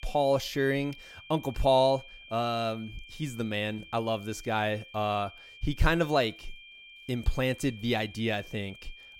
Paul Shearing, Uncle Paul, um, he's the man. I love this guy. Uh, he kind of like implanted the idea, I think,